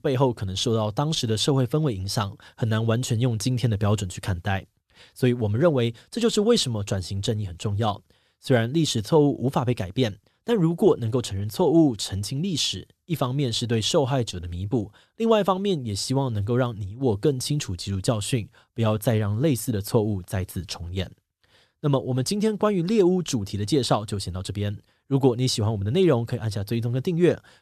背后可能受到当时的社会氛围影响，很难完全用今天的标准去看待。所以，我们认为这就是为什么转型正义很重要。虽然历史错误无法被改变，但如果能够承认错误、澄清历史，一方面是对受害者的弥补，另外一方面也希望能够让你我更清楚记住教训，不要再让类似的错误再次重演。那么，我们今天关于猎巫主题的介绍就先到这边。如果你喜欢我们的内容，可以按下追踪跟订阅